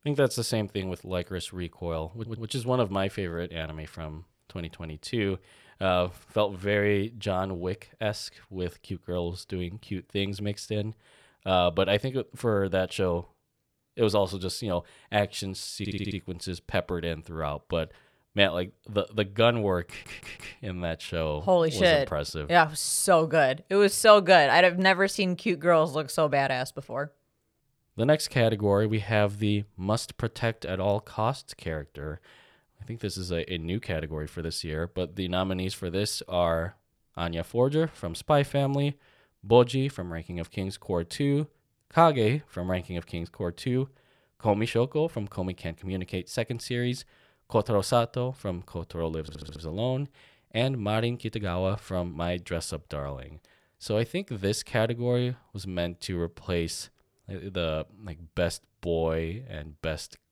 I think that's the same thing with Lycoris Recoil, which is one of my favorite anime from 2022 uh felt very john wick esque with cute girls doing cute things mixed in uh but i think for that show it was also just you know action sequences peppered in throughout but man like the the gun work in that show Holy was shit. impressive yeah it was so good it was so good i'd have never seen cute girls look so badass before. the next category we have the must protect at all costs character. I think this is a, a new category for this year, but the nominees for this are Anya Forger from Spy Family, Boji from Ranking of Kings Core 2, Kage from Ranking of Kings Core 2, Komi Shoko from Komi Can't Communicate Second Series, Kotaro Sato from Kotoro Lives Alone, and Marin Kitagawa from My Dress Up Darling. So I think this category was meant to replace the like Best Boy and Best